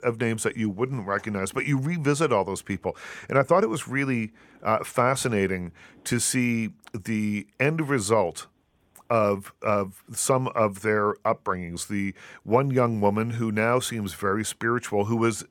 of names that you wouldn't recognize. But you revisit all those people. And I thought it was really uh, fascinating to see the end result. Of, of some of their upbringings. The one young woman who now seems very spiritual, who was